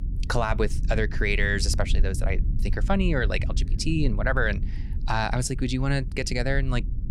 Collab with other creators, especially those that I think are funny or like LGBT and whatever. And uh, I was like, would you want to get together and like